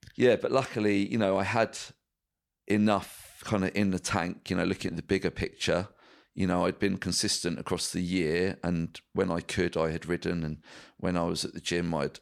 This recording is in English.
Yeah but luckily you know I had enough kind of in the tank you know looking at the bigger picture you know I'd been consistent across the year and when I could I had ridden and when I was at the gym I'd